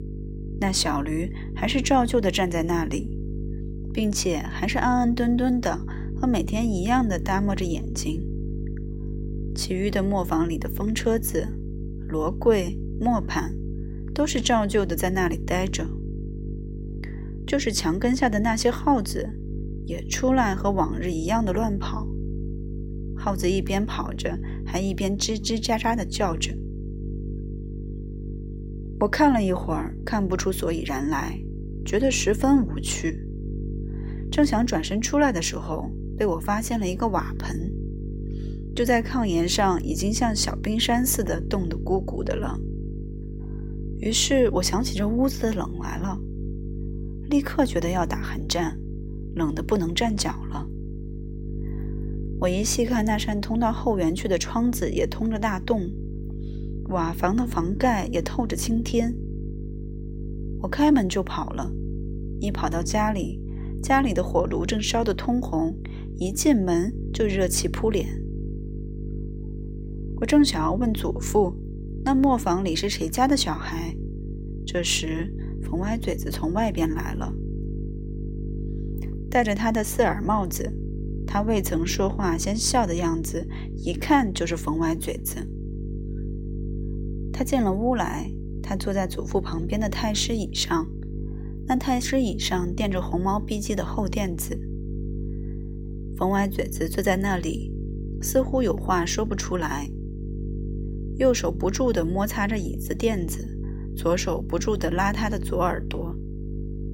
，那小驴还是照旧的站在那里，并且还是安安顿顿的，和每天一样的搭磨着眼睛。其余的磨房里的风车子、罗柜、磨盘，都是照旧的在那里待着。就是墙根下的那些耗子，也出来和往日一样的乱跑。耗子一边跑着，还一边吱吱喳喳的叫着。我看了一会儿，看不出所以然来，觉得十分无趣。正想转身出来的时候，被我发现了一个瓦盆，就在炕沿上，已经像小冰山似的冻得鼓鼓的了。于是我想起这屋子冷来了。立刻觉得要打寒战，冷得不能站脚了。我一细看，那扇通到后园去的窗子也通着大洞，瓦房的房盖也透着青天。我开门就跑了。一跑到家里，家里的火炉正烧得通红，一进门就热气扑脸。我正想要问祖父，那磨坊里是谁家的小孩，这时。冯歪嘴子从外边来了，戴着他的四耳帽子，他未曾说话先笑的样子，一看就是冯歪嘴子。他进了屋来，他坐在祖父旁边的太师椅上，那太师椅上垫着红毛皮记的厚垫子。冯歪嘴子坐在那里，似乎有话说不出来，右手不住地摩擦着椅子垫子。左手不住的拉他的左耳朵